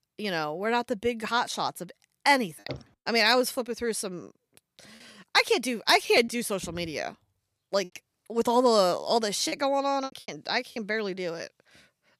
You know we're not the big hot shots of anything. I mean, I was flipping through some. I can't do. I can't do social media, like with all the all the shit going on. I can't. I can barely do it.